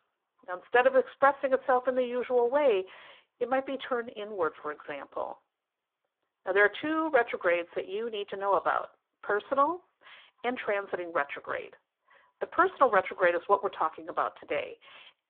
now instead of expressing itself in the usual way it might be turned inward for example now there are two retrogrades that you need to know about personal and transiting retrograde the personal retrograde is what we're talking about today